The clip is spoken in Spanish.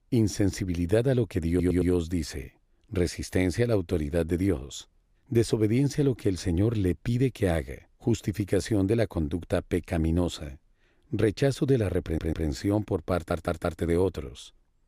Insensibilidad a lo que Dios dice. Resistencia a la autoridad de Dios. Desobediencia a lo que el Señor le pide que haga. Justificación de la conducta pecaminosa. Rechazo de la reprensión por parte de otros.